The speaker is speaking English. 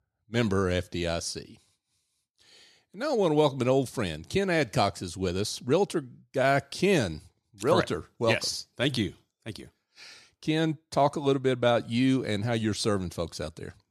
member FDIC. And now I want to welcome an old friend. Ken Adcox is with us, realtor guy. Ken, realtor. Right. Welcome. Yes. Thank you. Thank you. Ken, talk a little bit about you and how you're serving folks out there.